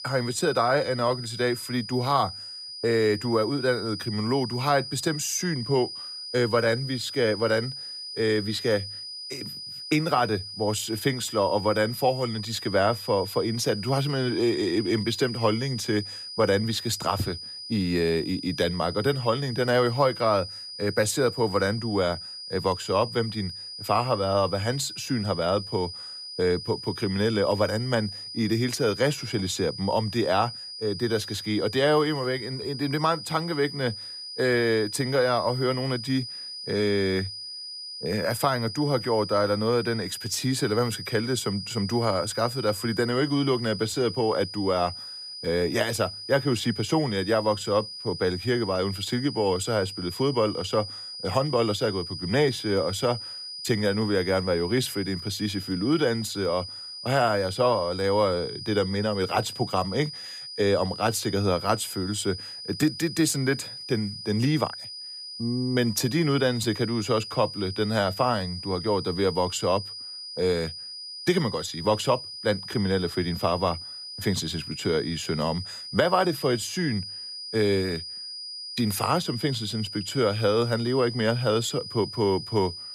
har inviteret dig, anna Ockels, i dag, fordi du har du er uddannet kriminolog du har et bestemt syn på hvordan vi skal hvordan vi skal indrette vores fængsler og hvordan forholdene de skal være for for indsatte du har simpelthen en bestemt holdning til hvordan vi skal straffe i i, i Danmark og den holdning den er jo i høj grad baseret på hvordan du er vokset op hvem din far har været og hvad hans syn har været på på, på kriminelle, og hvordan man i det hele taget resocialiserer dem, om det er øh, det, der skal ske. Og det er jo væk en, en, en, en meget tankevækkende, øh, tænker jeg, at høre nogle af de øh, øh, erfaringer, du har gjort der eller noget af den ekspertise, eller hvad man skal kalde det, som, som du har skaffet dig. Fordi den er jo ikke udelukkende baseret på, at du er. Øh, ja, altså, jeg kan jo sige personligt, at jeg voksede op på kirkevej uden for Silkeborg, og så har jeg spillet fodbold, og så øh, håndbold, og så er gået på gymnasiet, og så... Tænker jeg nu vil jeg gerne være jurist, for det er en præcis uddannelse, og og her er jeg så og laver det der minder om et retsprogram, ikke? Æ, om retssikkerhed, og retsfølelse. Det, det det er sådan lidt den den lige vej. Men til din uddannelse kan du så også koble den her erfaring du har gjort der ved at vokse op. Øh, det kan man godt sige. Vokse op blandt kriminelle, fordi din far var fængselsinspektør i Sønderom. Hvad var det for et syn øh, din far som fængselsinspektør havde? Han lever ikke mere, havde så på på på